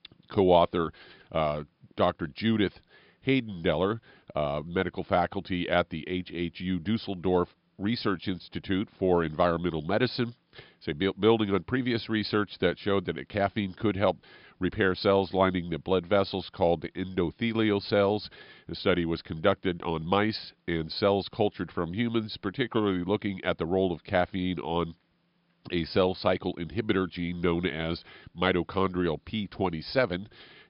Co author uh, Dr. Judith Haydendeller, uh, medical faculty at the HHU Dusseldorf Research Institute for Environmental Medicine, said bu- building on previous research that showed that a caffeine could help. Repair cells lining the blood vessels called the endothelial cells. The study was conducted on mice and cells cultured from humans, particularly looking at the role of caffeine on a cell cycle inhibitor gene known as mitochondrial P27.